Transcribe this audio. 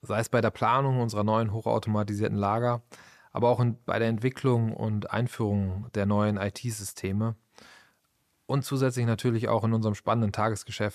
Sei es bei der Planung unserer neuen hochautomatisierten Lager, aber auch in, bei der Entwicklung und Einführung der neuen IT-Systeme und zusätzlich natürlich auch in unserem spannenden